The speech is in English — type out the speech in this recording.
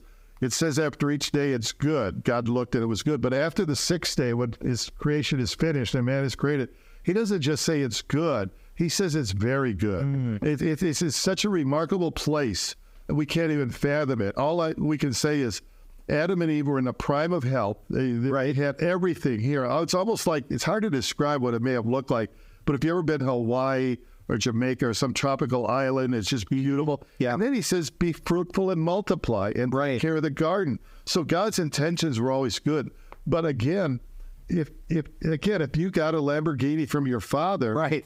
it says after each day, it's good. God looked and it was good. But after the sixth day, when his creation is finished and man is created, he doesn't just say it's good. He says it's very good. Mm. It, it, it's, it's such a remarkable place. We can't even fathom it. All I, we can say is Adam and Eve were in the prime of health. They, they right. had everything here. Oh, it's almost like, it's hard to describe what it may have looked like. But if you've ever been to Hawaii or Jamaica or some tropical island, it's just beautiful. Yeah. And then he says, be fruitful and multiply and right. take care of the garden. So God's intentions were always good. But again, if, if, again, if you got a Lamborghini from your father right.